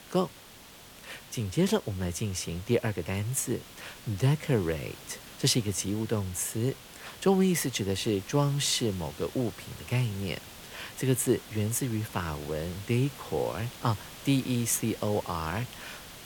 购。紧接着，我们来进行第二个单词 decorate，这是一个及物动词，中文意思指的是装饰某个物品的概念。这个字源自于法文 decor 啊，d e c o r。D-E-C-O-R,